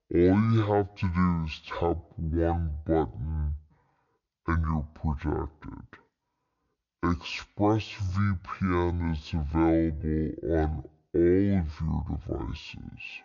All you have to do is tap one button and you're protected. ExpressVPN is available on all of your devices,